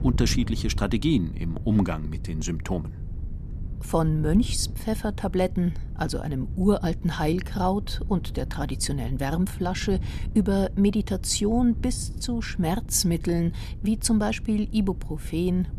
unterschiedliche Strategien im Umgang mit den Symptomen. Von Mönchspfeffertabletten, also einem uralten Heilkraut und der traditionellen Wärmflasche, über Meditation bis zu Schmerzmitteln wie zum Beispiel Ibuprofen,